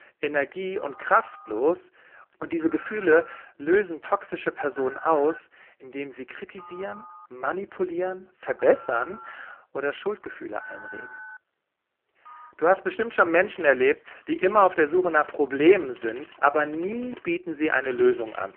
Energie und Kraftlos, und diese Gefühle lösen toxische Personen aus, indem sie kritisieren, manipulieren, verbessern oder Schuldgefühle einreden. Du hast bestimmt schon Menschen erlebt, die immer auf der Suche nach Problemen sind, aber nie bieten sie eine Lösung an.